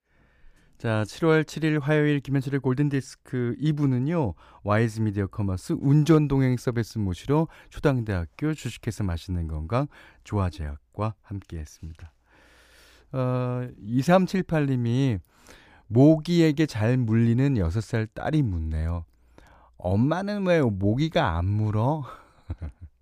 자, 7월 7일 화요일 김현철의 골든디스크 2부는요. 와이즈 미디어 커머스 운전동행 서비스 모시러 초당대학교 주식회사 맛있는건강 조아제약과 함께했습니다. 어, 2378님이 모기에게 잘 물리는 6살 딸이 묻네요. 엄마는 왜 모기가 안 물어?